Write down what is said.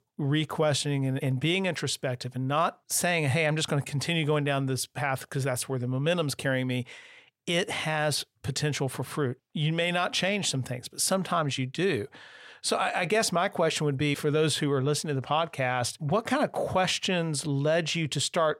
re-questioning and, and being introspective, and not saying, "Hey, I'm just going to continue going down this path because that's where the momentum's carrying me." It has potential for fruit. You may not change some things, but sometimes you do. So, I, I guess my question would be for those who are listening to the podcast, what kind of questions led you to start